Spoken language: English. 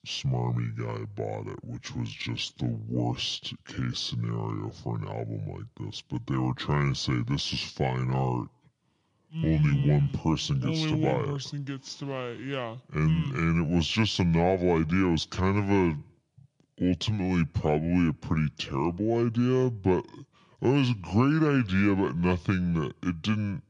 smarmy guy bought it, which was just the worst case scenario for an album like this. But they were trying to say this is fine art; mm-hmm. only one person gets only to buy it. one person gets to buy it. Yeah, and mm-hmm. and it was just a novel idea. It was kind of a ultimately probably a pretty terrible idea, but it was a great idea. But nothing that it didn't.